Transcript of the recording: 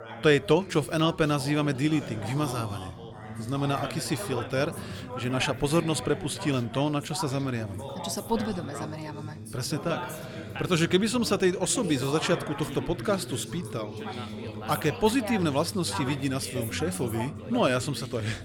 To je to, čo v NLP nazývame deleting, vymazávanie. To znamená akýsi filter, že naša pozornosť prepustí len to, na čo sa zameriavame. Na čo sa podvedome zameriavame. Presne tak. Pretože keby som sa tej osoby zo začiatku tohto podcastu spýtal, aké pozitívne vlastnosti vidí na svojom šéfovi, no a ja som sa to aj